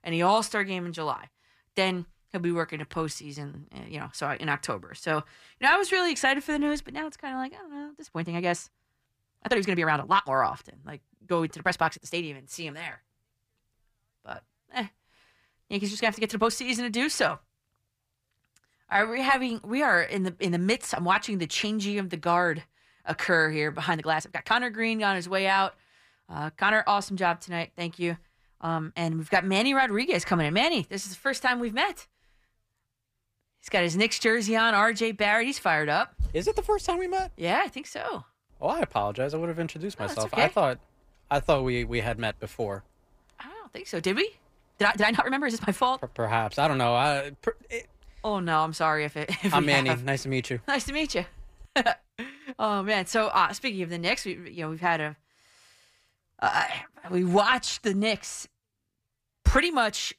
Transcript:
and the All Star Game in July. Then he'll be working a postseason, you know, so in October. So you know I was really excited for the news, but now it's kinda like, I don't know, disappointing, I guess. I thought he was gonna be around a lot more often, like go to the press box at the stadium and see him there. But eh. Yankees just gonna have to get to the postseason to do so. Are we having? We are in the in the midst. I'm watching the changing of the guard occur here behind the glass. I've got Connor Green on his way out. Uh, Connor, awesome job tonight, thank you. Um, and we've got Manny Rodriguez coming in. Manny, this is the first time we've met. He's got his Knicks jersey on. RJ Barrett, he's fired up. Is it the first time we met? Yeah, I think so. Oh, I apologize. I would have introduced myself. No, okay. I thought I thought we, we had met before. I don't think so. Did we? Did I did I not remember? Is this my fault? Perhaps. I don't know. I. Per, it, Oh no! I'm sorry if it. If I'm we Manny. Have. Nice to meet you. Nice to meet you. oh man! So uh, speaking of the Knicks, we, you know we've had a uh, we watched the Knicks pretty much